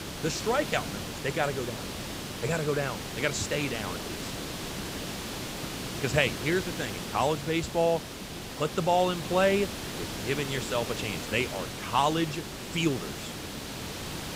the strikeout numbers they got to go down they got to go down they got to stay down at least cuz hey here's the thing in college baseball you put the ball in play you're giving yourself a chance they are college fielders